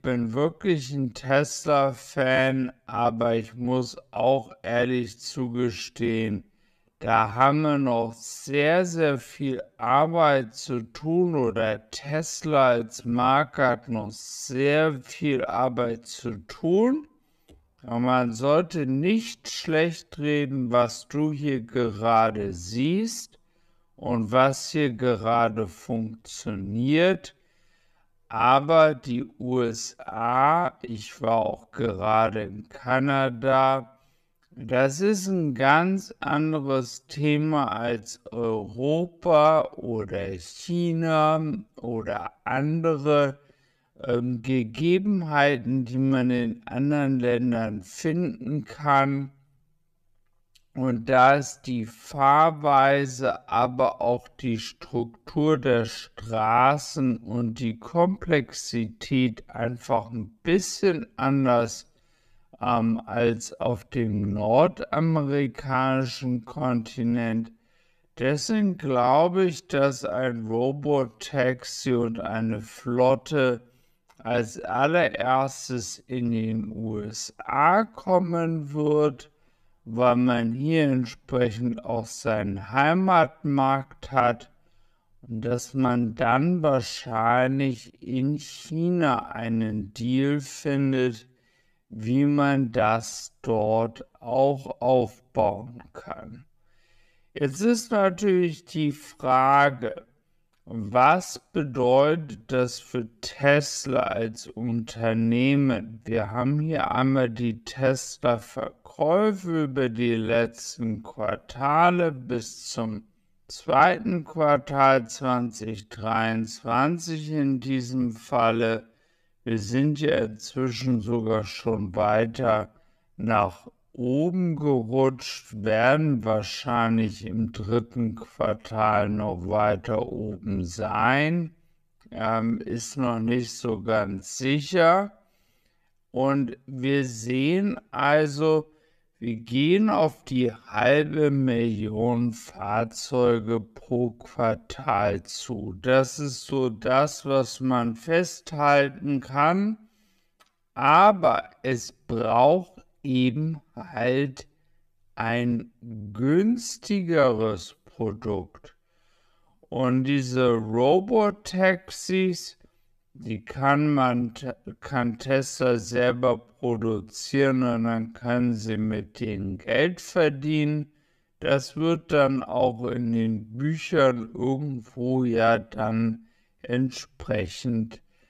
bin wirklich ein Tesla-Fan, aber ich muss auch ehrlich zugestehen, da haben wir noch sehr, sehr viel Arbeit zu tun oder Tesla als Marke hat noch sehr viel Arbeit zu tun. Und man sollte nicht schlecht reden, was du hier gerade siehst und was hier gerade funktioniert. Aber die USA, ich war auch gerade in Kanada, das ist ein ganz anderes Thema als Europa oder China oder andere ähm, Gegebenheiten, die man in anderen Ländern finden kann. Und da ist die Fahrweise, aber auch die Struktur der Straßen und die Komplexität einfach ein bisschen anders ähm, als auf dem nordamerikanischen Kontinent. Deswegen glaube ich, dass ein Robot-Taxi und eine Flotte als allererstes in den USA kommen wird, weil man hier entsprechend auch seinen Heimatmarkt hat und dass man dann wahrscheinlich in China einen Deal findet, wie man das dort auch aufbauen kann. Jetzt ist natürlich die Frage: Was bedeutet das für Tesla als Unternehmen? Wir haben hier einmal die Tesla-Verkäufe über die letzten Quartale bis zum zweiten Quartal 2023 in diesem Falle. Wir sind ja inzwischen sogar schon weiter nach oben gerutscht, werden wahrscheinlich im dritten Quartal noch weiter oben sein, ähm, ist noch nicht so ganz sicher. Und wir sehen also, wir gehen auf die halbe Million Fahrzeuge pro Quartal zu. Das ist so das, was man festhalten kann. Aber es braucht eben halt ein günstigeres Produkt. Und diese Robo-Taxis, die kann man, kann Tesla selber produzieren und dann kann sie mit denen Geld verdienen. Das wird dann auch in den Büchern irgendwo ja dann entsprechend